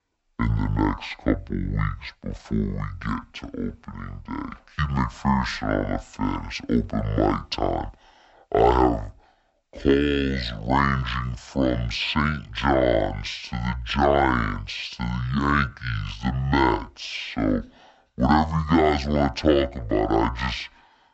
in the next couple weeks before we get to Opening Day. Keith McPherson on the fence. Open mic time. I have calls ranging from St. Johns to the Giants to the Yankees, the Mets. So whatever you guys want to talk about, I just,